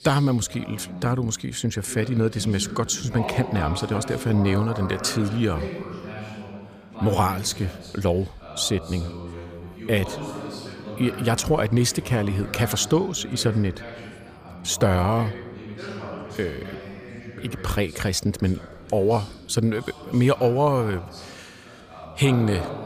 Der har, der har du måske, synes jeg, fat i noget af det, som jeg godt synes, man kan nærme sig. Det er også derfor, jeg nævner den der tidligere moralske lovsætning, at jeg tror, at næstekærlighed kan forstås i sådan et større Øh, ikke prækristent, men over, sådan mere overhængende